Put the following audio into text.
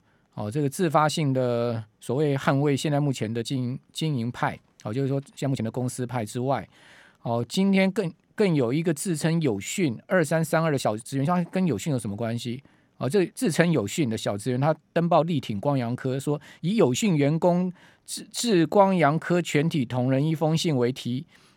。哦，这个自发性的所谓捍卫现在目前的经营经营派，哦，就是说现在目前的公司派之外，哦，今天更更有一个自称有讯二三三二的小职员，像他跟有讯有什么关系？哦，这自称有讯的小职员，他登报力挺光阳科，说以有讯员工致致光阳科全体同仁一封信为题